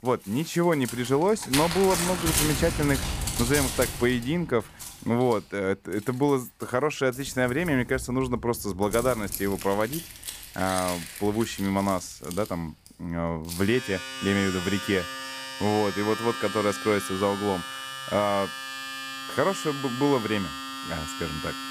Вот, ничего не прижилось, но было много замечательных, назовем их так, поединков. Вот, это было хорошее, отличное время, мне кажется, нужно просто с благодарностью его проводить, плывущий мимо нас, да, там, в лете, я имею в виду в реке, вот, и вот-вот, которая скроется за углом. Хорошее было время, скажем так.